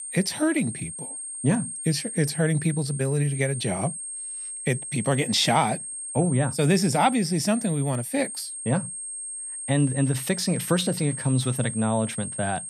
it's hurting people. Yeah. It's it's hurting people's ability to get a job. It people are getting shot. Oh yeah. So this is obviously something we want to fix. Yeah. And and the fixing it first I think it comes with an acknowledgment that